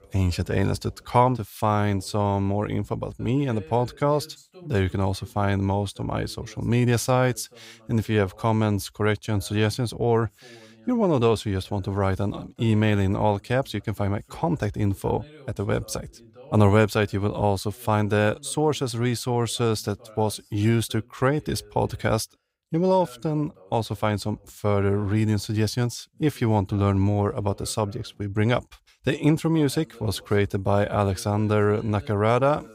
to find some more info about me and the podcast there you can also find most of my social media sites and if you have comments corrections suggestions or you're one of those who just want to write an email in all caps you can find my contact info at the website on our website you will also find the sources resources that was used to create this podcast you will often also find some further reading suggestions if you want to learn more about the subjects we bring up. The intro music was created by Alexander Nakarada,